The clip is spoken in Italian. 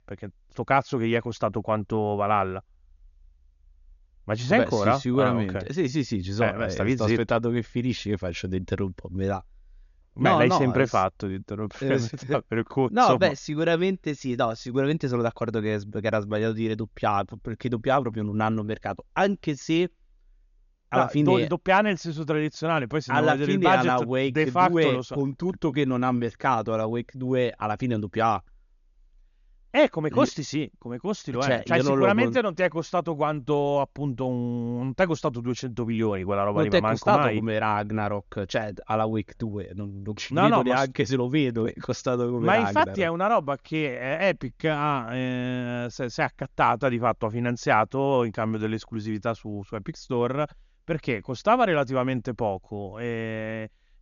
perché sto cazzo che gli è costato quanto Valalla ma ci sei beh, ancora? sì sicuramente. Ah, okay. sì sì sì ci sono eh, sì. aspettato che finisci che faccio di interrompo, ma l'hai sempre fatto no beh sicuramente sì no sicuramente sono d'accordo che, che era sbagliato dire doppia perché doppia proprio non hanno mercato anche se il do, doppia nel senso tradizionale Poi, se alla no, fine della Wake de facto, 2 so. con tutto che non ha mercato alla Wake 2, alla fine è un doppia. Eh, come costi? L- sì, come costi? Lo cioè, è. Cioè, sicuramente lo lo... non ti è costato quanto, appunto, un... non ti è costato 200 milioni quella roba non di Ravnark, è costato come Ragnarok, cioè alla Wake 2. Non lo no, so no, neanche ma... se lo vedo, è costato come, ma Ragnarok. infatti è una roba che è Epic ah, eh, si è accattata. Di fatto ha finanziato in cambio dell'esclusività su, su Epic Store. Perché costava relativamente poco, e